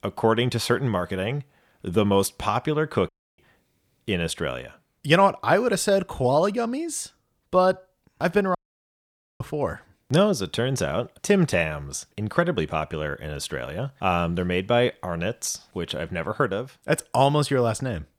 according to certain marketing, the most popular cookie in Australia. You know what? I would have said Koala Yummies, but I've been wrong before. No, as it turns out, Tim Tams. Incredibly popular in Australia. Um, they're made by Arnits, which I've never heard of. That's almost your last name.